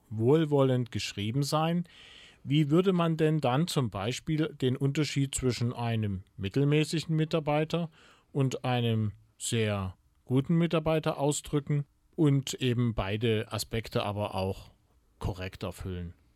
wohlwollend geschrieben sein. Wie würde man denn dann zum Beispiel den Unterschied zwischen einem mittelmäßigen Mitarbeiter und einem sehr guten Mitarbeiter ausdrücken und eben beide Aspekte aber auch korrekt erfüllen?